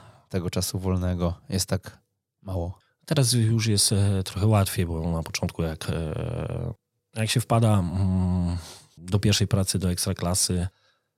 tego czasu wolnego jest tak mało? Teraz już jest trochę łatwiej, bo na początku jak, jak się wpada do pierwszej pracy, do ekstraklasy,